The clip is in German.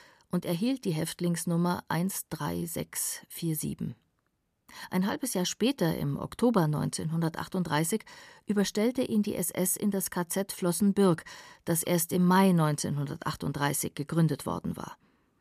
und erhielt die Häftlingsnummer 13647. Ein halbes Jahr später, im Oktober 1938, überstellte ihn die SS in das KZ Flossenbürg, das erst im Mai 1938 gegründet worden war.